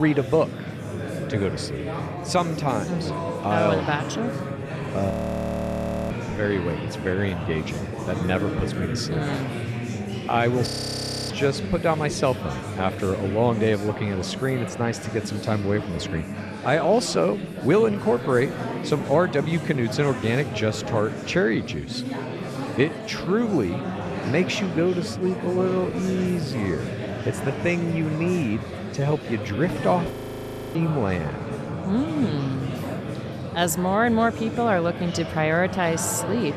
read a book to go to sleep. Sometimes mm-hmm. that I'll. A Bachelor? Uh, very awake. It's very engaging. That never puts me to sleep. Mm. I will just put down my cell phone after a long day of looking at a screen. It's nice to get some time away from the screen. I also will incorporate. Some R.W. Knudsen Organic Just Tart Cherry Juice. It truly makes you go to sleep a little easier. It's the thing you need to help you drift off dreamland. Mm. As more and more people are looking to prioritize